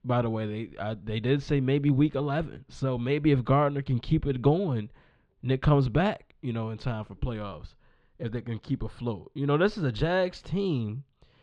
By the way, they, I, they did say maybe week 11. So maybe if Gardner can keep it going, Nick comes back. You know, in time for playoffs, if they can keep afloat. You know, this is a Jags team